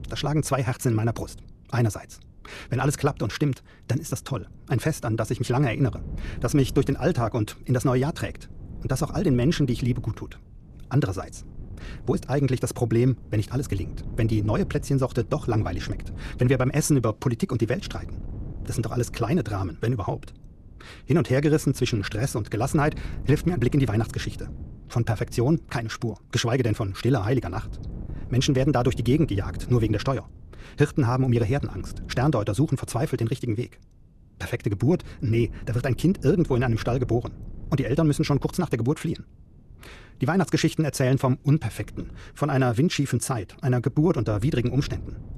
Da schlagen zwei Herzen in meiner Brust. Einerseits. Wenn alles klappt und stimmt, dann ist das toll. Ein Fest, an das ich mich lange erinnere. Das mich durch den Alltag und in das neue Jahr trägt. Und das auch all den Menschen, die ich liebe, gut tut. Andererseits. Wo ist eigentlich das Problem, wenn nicht alles gelingt? Wenn die neue Plätzchensorte doch langweilig schmeckt, wenn wir beim Essen über Politik und die Welt streiten. Das sind doch alles kleine Dramen, wenn überhaupt. Hin- und hergerissen zwischen Stress und Gelassenheit hilft mir ein Blick in die Weihnachtsgeschichte. Von Perfektion keine Spur, geschweige denn von stiller, heiliger Nacht. Menschen werden da durch die Gegend gejagt, nur wegen der Steuer. Hirten haben um ihre Herden Angst, Sterndeuter suchen verzweifelt den richtigen Weg. Perfekte Geburt? Nee, da wird ein Kind irgendwo in einem Stall geboren. Und die Eltern müssen schon kurz nach der Geburt fliehen. Die Weihnachtsgeschichten erzählen vom Unperfekten, von einer windschiefen Zeit, einer Geburt unter widrigen Umständen,